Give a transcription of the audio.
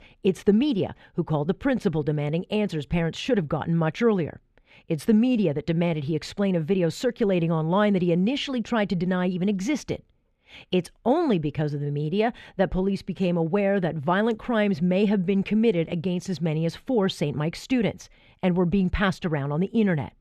it's the media who called the principal demanding answers parents should have gotten much earlier. It's the media that demanded he explain a video circulating online that he initially tried to deny even existed. It's only because of the media that police became aware that violent crimes may have been committed against as many as 4 St. Mike's students and were being passed around on the internet.